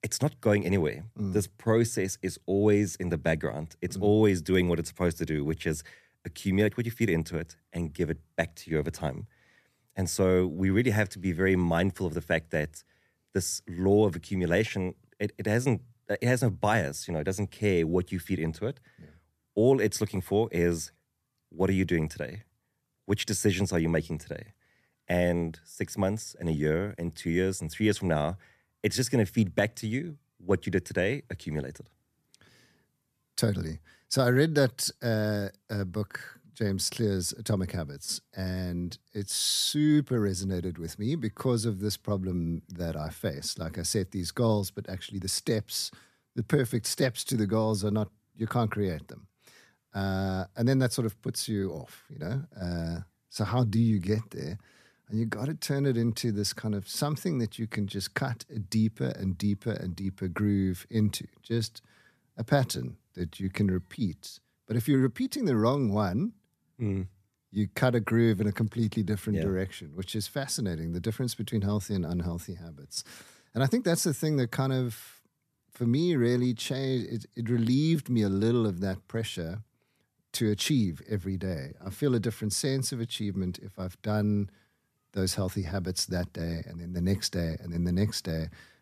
it's not going anywhere. Mm. This process is always in the background, it's mm. always doing what it's supposed to do, which is accumulate what you feed into it and give it back to you over time. And so we really have to be very mindful of the fact that this law of accumulation. It, it, hasn't, it has no bias, you know, it doesn't care what you feed into it. Yeah. All it's looking for is, what are you doing today? Which decisions are you making today? And six months and a year and two years and three years from now, it's just going to feed back to you what you did today accumulated. Totally. So I read that uh, a book... James Clear's Atomic Habits. And it's super resonated with me because of this problem that I face. Like I set these goals, but actually the steps, the perfect steps to the goals are not, you can't create them. Uh, and then that sort of puts you off, you know? Uh, so how do you get there? And you got to turn it into this kind of something that you can just cut a deeper and deeper and deeper groove into. Just a pattern that you can repeat. But if you're repeating the wrong one, Mm. You cut a groove in a completely different yeah. direction, which is fascinating the difference between healthy and unhealthy habits. And I think that's the thing that kind of, for me, really changed. It, it relieved me a little of that pressure to achieve every day. I feel a different sense of achievement if I've done those healthy habits that day and then the next day and then the next day.